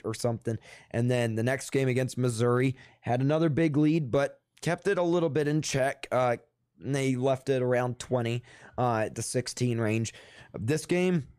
or something. And then the next game against Missouri had another big lead, but kept it a little bit in check. Uh, and they left it around 20 at uh, the 16 range. This game...